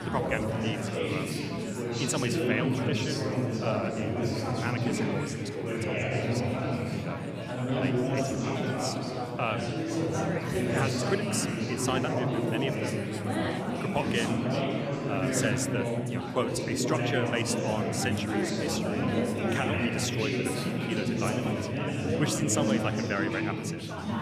the propaganda of the deed is a sort of, a, in some ways, failed tradition uh, in, anarchism, or as it was called at the time, nihilism, in the late 1800s, um, has its critics inside that movement, many of them. Kropotkin uh, says that, you know, quote, a structure based on centuries of history cannot be destroyed with a few kilos of dynamite, which is in some ways like a very, very apposite